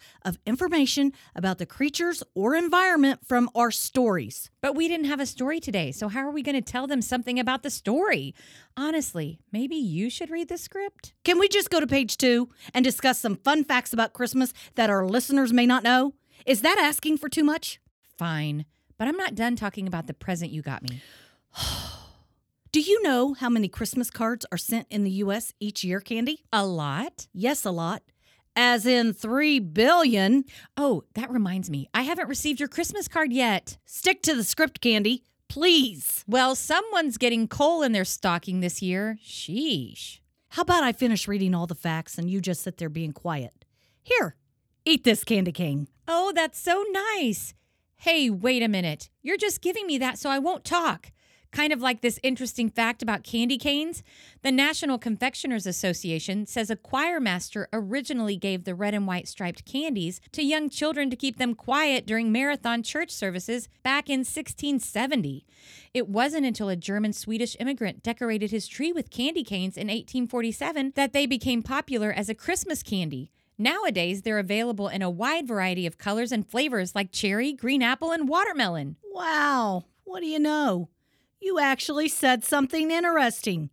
of information about the creatures or environment from our stories. But we didn't have a story today, so how are we going to tell them something about the story? Honestly, maybe you should read the script? Can we just go to page two and discuss some fun facts about Christmas that our listeners may not know? Is that asking for too much? Fine, but I'm not done talking about the present you got me. Do you know how many Christmas cards are sent in the US each year, candy? A lot? Yes, a lot. As in three billion. Oh, that reminds me, I haven't received your Christmas card yet. Stick to the script candy. Please! Well, someone's getting coal in their stocking this year. Sheesh! How about I finish reading all the facts and you just sit there being quiet. Here, Eat this candy cane. Oh, that's so nice! Hey, wait a minute. You're just giving me that so I won't talk kind of like this interesting fact about candy canes the national confectioners association says a choir master originally gave the red and white striped candies to young children to keep them quiet during marathon church services back in 1670 it wasn't until a german-swedish immigrant decorated his tree with candy canes in 1847 that they became popular as a christmas candy. nowadays they're available in a wide variety of colors and flavors like cherry green apple and watermelon wow what do you know. You actually said something interesting.